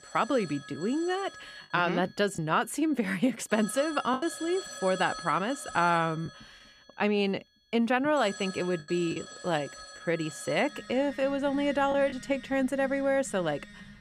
probably be doing that mm-hmm. um, that does not seem very expensive honestly for that promise um, i mean in general i think it would be like pretty sick if it was only a dollar to take transit everywhere so like